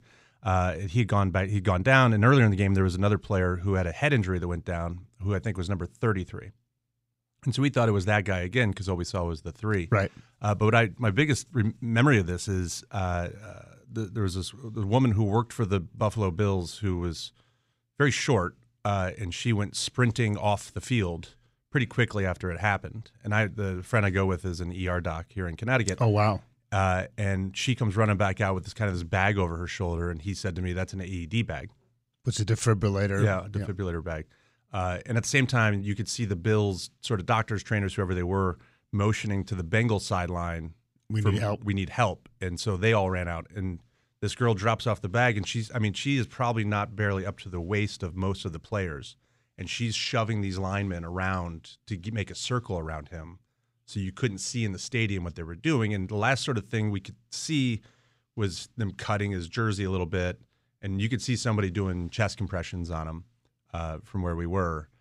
Uh, he had gone back. He'd gone down. And earlier in the game, there was another player who had a head injury that went down. Who I think was number 33. And so we thought it was that guy again because all we saw was the three. Right. Uh, but what I, my biggest rem- memory of this is uh, uh, the, there was this the woman who worked for the Buffalo Bills who was very short, uh, and she went sprinting off the field pretty quickly after it happened. And I, the friend I go with is an ER doc here in Connecticut. Oh wow! Uh, and she comes running back out with this kind of this bag over her shoulder, and he said to me, "That's an AED bag." What's a defibrillator? Yeah, a defibrillator yeah. bag. Uh, and at the same time, you could see the bills sort of doctors, trainers, whoever they were motioning to the Bengal sideline, "We for, need help, we need help." And so they all ran out, and this girl drops off the bag, and she's I mean, she is probably not barely up to the waist of most of the players. And she's shoving these linemen around to make a circle around him. so you couldn't see in the stadium what they were doing. And the last sort of thing we could see was them cutting his jersey a little bit, and you could see somebody doing chest compressions on him. Uh, from where we were